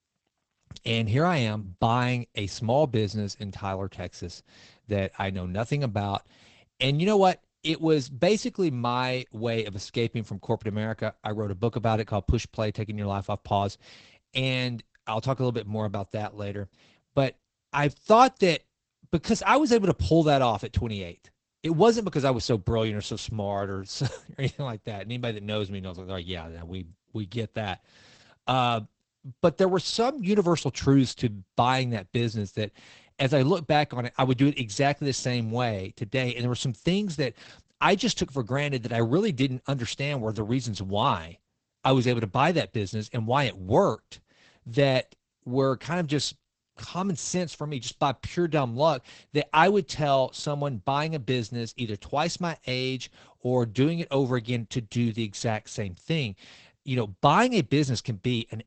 and here i am buying a small business in tyler texas that i know nothing about and you know what it was basically my way of escaping from corporate america i wrote a book about it called push play taking your life off pause and i'll talk a little bit more about that later but i thought that because i was able to pull that off at 28 it wasn't because i was so brilliant or so smart or, so, or anything like that and anybody that knows me knows like yeah, yeah we, we get that uh, but there were some universal truths to buying that business that as i look back on it i would do it exactly the same way today and there were some things that i just took for granted that i really didn't understand were the reasons why i was able to buy that business and why it worked That were kind of just common sense for me, just by pure dumb luck, that I would tell someone buying a business, either twice my age or doing it over again, to do the exact same thing. You know, buying a business can be an